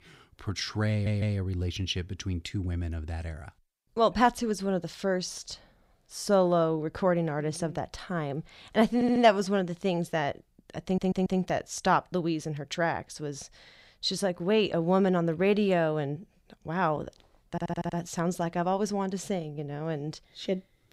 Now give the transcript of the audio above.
portray a relationship between two women of that era well patsy was one of the first solo recording artists of that time and i think that was one of the things that i think that stopped louise in her tracks was she's like wait a woman on the radio and wow that sounds like i've always wanted to sing you know and she had